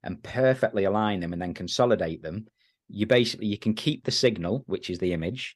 and perfectly align them and then consolidate them you basically you can keep the signal which is the image